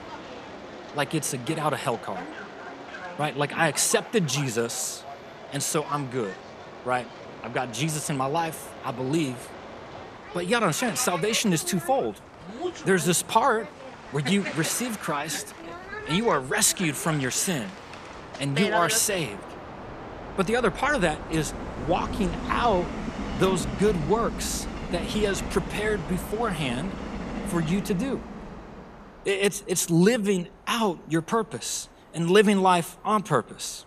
like it's a get out of hell card, right? Like I accepted Jesus and so I'm good, right? I've got Jesus in my life, I believe. But you gotta understand salvation is twofold. There's this part where you receive Christ and you are rescued from your sin and you are saved. But the other part of that is walking out those good works that He has prepared beforehand for you to do. It's it's living out your purpose and living life on purpose.